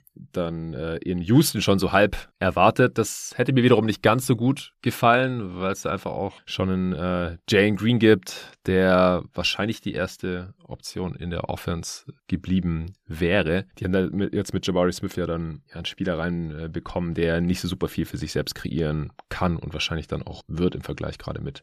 dann äh, in Houston schon so halb erwartet. Das hätte mir wiederum nicht ganz so gut gefallen, weil es einfach auch schon einen äh, Jane Green gibt, der wahrscheinlich die erste Option in der Offense geblieben wäre. Die haben da jetzt mit Jabari Smith ja dann ja, einen Spieler reinbekommen, äh, der nicht so super viel für sich selbst kreieren kann und wahrscheinlich dann auch wird im Vergleich gerade mit